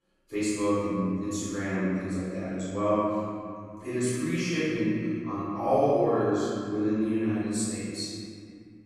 Facebook and Instagram and things like that as well. It is free shipping on all orders within the United States.